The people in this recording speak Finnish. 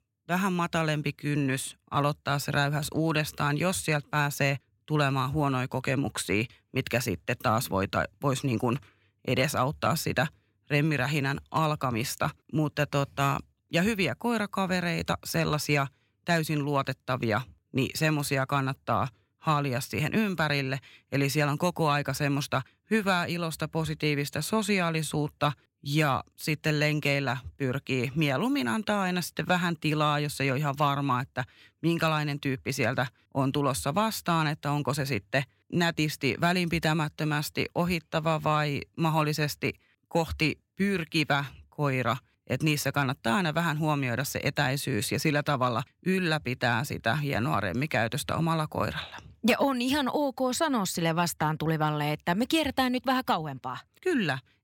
vähän matalempi kynnys aloittaa se räyhäs uudestaan, jos sieltä pääsee tulemaan huonoja kokemuksia, mitkä sitten taas voisi niin edesauttaa sitä remmirähinän alkamista. Mutta tota, ja hyviä koirakavereita, sellaisia täysin luotettavia, niin semmoisia kannattaa haalia siihen ympärille. Eli siellä on koko aika semmoista hyvää, ilosta, positiivista sosiaalisuutta ja sitten lenkeillä pyrkii mieluummin antaa aina sitten vähän tilaa, jos ei ole ihan varmaa, että minkälainen tyyppi sieltä on tulossa vastaan, että onko se sitten nätisti, välinpitämättömästi ohittava vai mahdollisesti kohti pyrkivä koira, että niissä kannattaa aina vähän huomioida se etäisyys ja sillä tavalla ylläpitää sitä hienoa käytöstä omalla koiralla. Ja on ihan ok sanoa sille vastaan tulevalle, että me kiertää nyt vähän kauempaa. Kyllä,